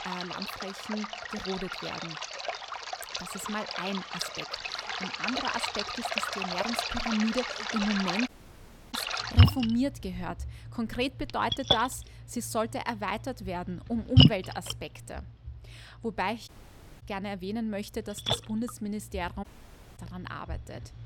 äh, Landflächen gerodet werden. Das ist mal ein Aspekt. Ein anderer Aspekt ist, dass die Ernährungspyramide im Moment, ist, reformiert gehört. Konkret bedeutet das, sie sollte erweitert werden um Umweltaspekte. Wobei hier gerne erwähnen möchte, dass das Bundesministerium daran arbeitet.